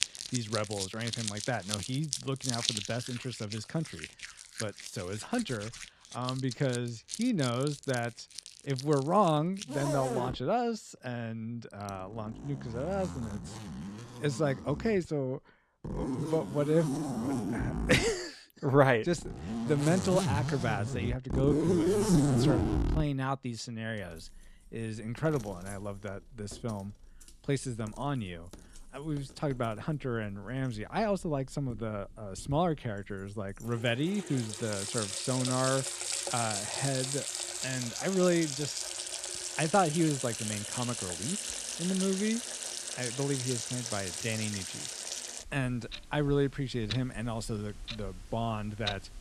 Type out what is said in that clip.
these rebels or anything like that. No, he's looking out for the best interests of his country. But so is Hunter um, because he knows that if we're wrong, then they'll launch at us and uh, launch nukes at us. And it's, it's like, okay, so, but what if, what, right? Just the mental acrobats that you have to go through and sort of playing out these scenarios is incredible. And I love that this film places them on you. We've talked about Hunter and Ramsey. I also like some of the uh, smaller characters, like Ravetti, who's the sort of sonar uh, head. And I really just, I thought he was like the main comic relief in the movie. I believe he is played by Danny Nucci, and I really appreciated him and also the the bond that